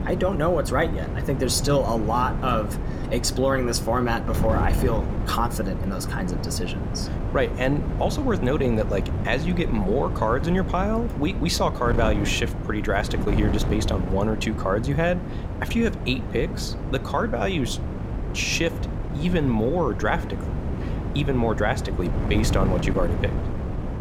I don't know what's right yet. I think there's still a lot of exploring this format before I feel confident in those kinds of decisions. Right, and also worth noting that like as you get more cards in your pile, we we saw card values shift pretty drastically here just based on one or two cards you had. After you have eight picks, the card values shift even more drastically even more drastically based on what you've already picked.